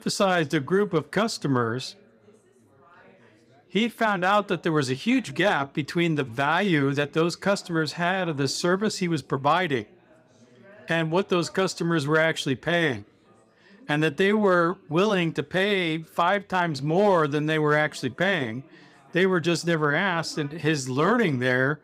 a group of customers, he found out that there was a huge gap between the value that those customers had of the service he was providing and what those customers were actually paying. And that they were willing to pay five times more than they were actually paying. They were just never asked, and his learning there.